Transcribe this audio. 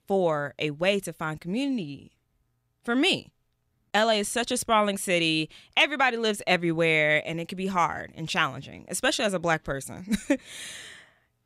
for a way to find community for me. LA is such a sprawling city, everybody lives everywhere, and it can be hard and challenging, especially as a Black person.